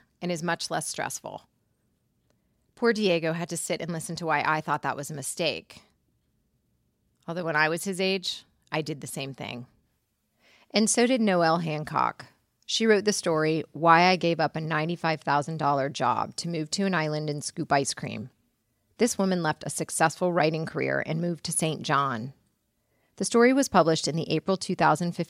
and is much less stressful. Poor Diego had to sit and listen to why I thought that was a mistake. Although when I was his age, I did the same thing. And so did Noel Hancock. She wrote the story Why I Gave Up a $95,000 Job to Move to an Island and Scoop Ice Cream. This woman left a successful writing career and moved to St. John. The story was published in the April